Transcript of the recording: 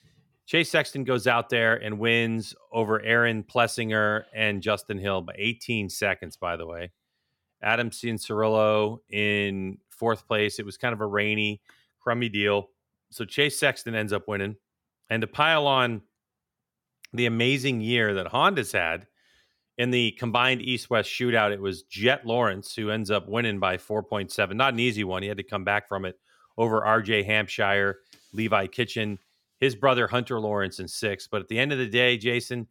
Chase Sexton goes out there and wins over Aaron Plessinger and Justin Hill by 18 seconds, by the way. Adam cirillo in fourth place. It was kind of a rainy, crummy deal. So Chase Sexton ends up winning. And to pile on the amazing year that Honda's had, in the combined East-West shootout, it was Jet Lawrence who ends up winning by four point seven. Not an easy one. He had to come back from it over R.J. Hampshire, Levi Kitchen, his brother Hunter Lawrence, in six. But at the end of the day, Jason,